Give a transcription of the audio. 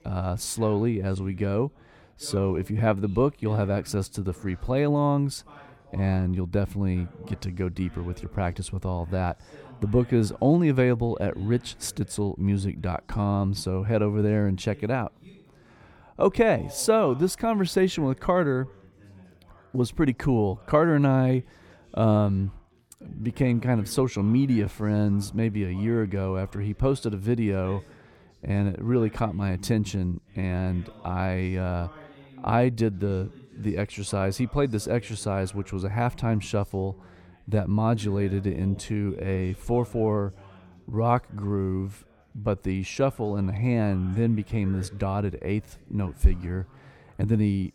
uh, slowly as we go. So, if you have the book, you'll have access to the free play alongs and you'll definitely get to go deeper with your practice with all that. The book is only available at richstitzelmusic.com. So, head over there and check it out. Okay, so this conversation with Carter was pretty cool. Carter and I um, became kind of social media friends maybe a year ago after he posted a video and it really caught my attention. And I, uh, i did the, the exercise he played this exercise which was a half-time shuffle that modulated into a 4-4 rock groove but the shuffle in the hand then became this dotted eighth note figure and then he